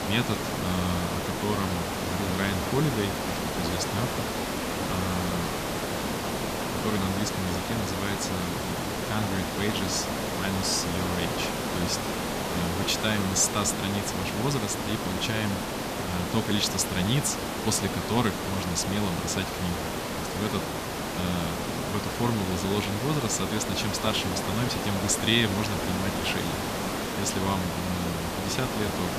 Метод, о котором говорил Райан Холидей, тоже такой известный автор который на английском языке называется 100 pages minus your age. То есть вычитаем из 100 страниц ваш возраст и получаем то количество страниц, после которых можно смело бросать книгу. То есть в, этот, в эту формулу заложен возраст, соответственно, чем старше мы становимся, тем быстрее можно принимать решение. Если вам 50 лет, то